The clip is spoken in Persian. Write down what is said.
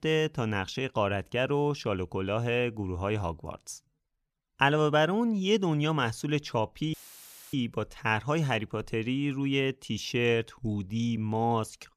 تا نقشه قارتگر و شال گروه های هاگوارتز. علاوه بر اون یه دنیا محصول چاپی با طرحهای هریپاتری روی تیشرت، هودی، ماسک،